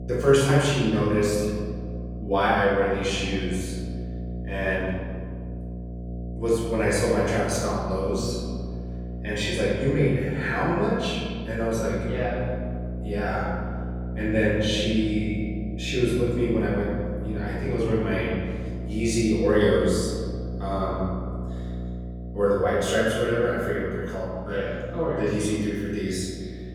the first time she noticed why I wear these shoes and was when I sold my Travis Scott Lowe's and she's like you made how much and I was like Yeah yeah and then she she was with me when i went you know i think i was wearing my yeezy oreos um or the white stripes or whatever i forget what they're called but yeah the, oreos. the yeezy 350s